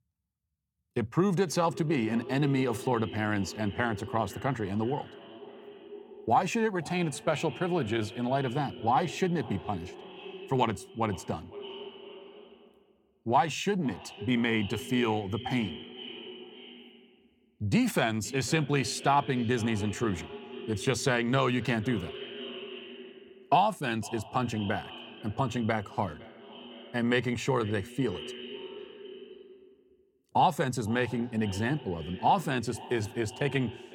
It proved itself to be an enemy of Florida parents and parents across the country and the world. Why should it retain its special privileges in light of that? Why shouldn't it be punished for what it's, what it's done? Why shouldn't it be made to feel the pain? defense is simply stopping Disney's intrusion It's just saying no you can't do that offense is punching back and punching back hard and making sure that they feel it. offense is making an example of them offense is is, is taking